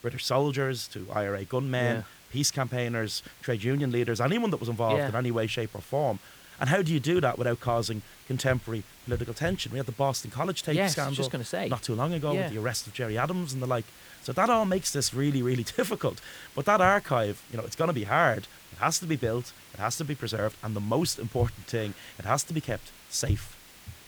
british soldiers to ira gunmen yeah. peace campaigners trade union leaders anyone that was involved yeah. in any way shape or form and how do you do that without causing contemporary political tension? We had the Boston College tape yes, scandal just gonna say. not too long ago yeah. with the arrest of Jerry Adams and the like. So that all makes this really really difficult. But that archive, you know, it's going to be hard. It has to be built, it has to be preserved, and the most important thing, it has to be kept safe.